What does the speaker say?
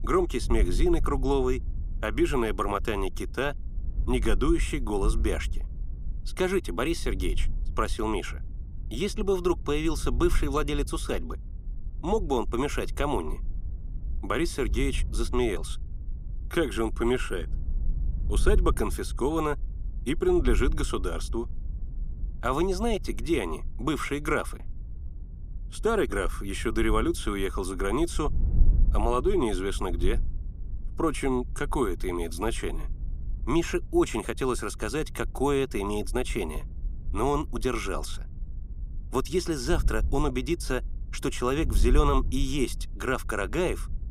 громкий смех Зины Кругловой, обиженное бормотание кита, негодующий голос бяшки. «Скажите, Борис Сергеевич», — спросил Миша, «если бы вдруг появился бывший владелец усадьбы, мог бы он помешать коммуне?» Борис Сергеевич засмеялся. «Как же он помешает? Усадьба конфискована и принадлежит государству». «А вы не знаете, где они, бывшие графы?» Старый граф еще до революции уехал за границу, а молодой неизвестно где. Впрочем, какое это имеет значение? Мише очень хотелось рассказать, какое это имеет значение, но он удержался. Вот если завтра он убедится, что человек в зеленом и есть граф Карагаев,